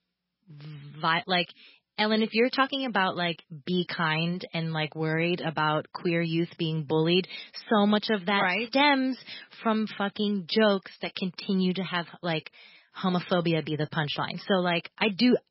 vi like ellen if you're talking about like be kind and like worried about queer youth being bullied so much of that right. stems from fucking jokes that continue to have like homophobia be the punchline so like i do